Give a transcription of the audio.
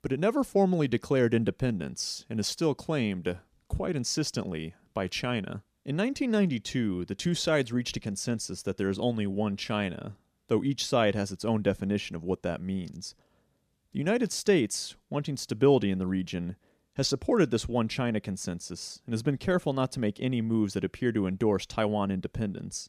But it never formally declared independence and is still claimed, quite insistently, by China. In 1992, the two sides reached a consensus that there is only one China, though each side has its own definition of what that means. The United States, wanting stability in the region, has supported this one China consensus and has been careful not to make any moves that appear to endorse Taiwan independence.